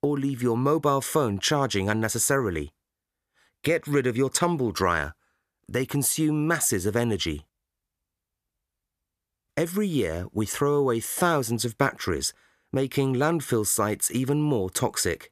or leave your mobile phone charging unnecessarily. Get rid of your tumble dryer, they consume masses of energy. Every year we throw away thousands of batteries, making landfill sites even more toxic.